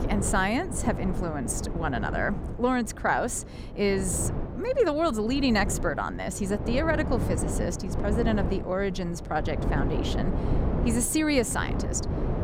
and science have influenced one another. Lawrence Krauss is maybe the world's leading expert on this. He's a theoretical physicist. He's president of the Origins Project Foundation. He's a serious scientist,